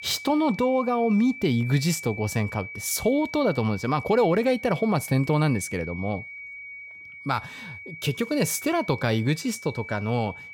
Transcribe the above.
人の動画を見てイグジスト5000買うって相当だと思うんですよ。まあこれ俺が言ったら本末転倒なんですけれども。まあ結局ね、ステラとかイグジストとかの